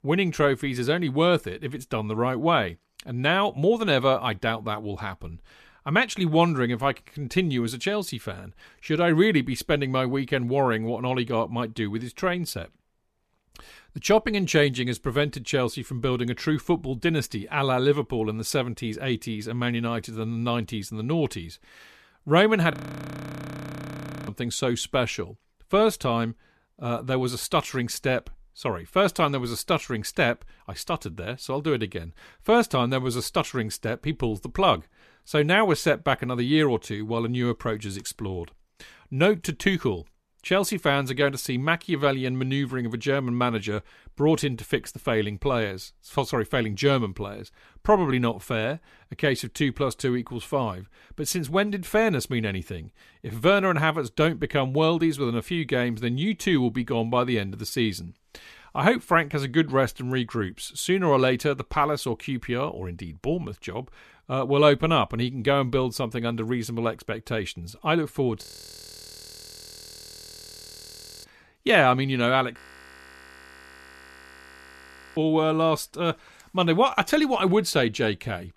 Winning trophies is only worth it if it's done the right way. And now, more than ever, I doubt that will happen. I'm actually wondering if I can continue as a Chelsea fan. Should I really be spending my weekend worrying what an oligarch might do with his train set? The chopping and changing has prevented Chelsea from building a true football dynasty a la Liverpool in the seventies, eighties, and Man United in the nineties and the noughties. Roman had something so special. First time uh, there was a stuttering step, sorry, first time there was a stuttering step, I stuttered there, so I'll do it again. First time there was a stuttering step, he pulls the plug. So now we're set back another year or two while a new approach is explored. Note to Tuchel. Chelsea fans are going to see Machiavellian manoeuvring of a German manager brought in to fix the failing players. Oh, sorry, failing German players. Probably not fair. A case of two plus two equals five. But since when did fairness mean anything? If Werner and Havertz don't become worldies within a few games, then you two will be gone by the end of the season. I hope Frank has a good rest and regroups. Sooner or later, the Palace or QPR or indeed Bournemouth job uh, will open up, and he can go and build something under reasonable expectations. I look forward to Yeah, I mean, you know, Alex. all were last uh, Monday. What well, I tell you, what I would say, J.K.